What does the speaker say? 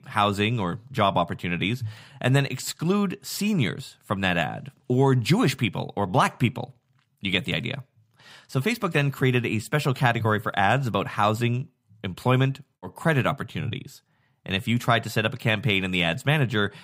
housing or job opportunities, and then exclude seniors from that ad, or Jewish people, or black people. You get the idea. So, Facebook then created a special category for ads about housing, employment, or credit opportunities. And if you tried to set up a campaign in the ads manager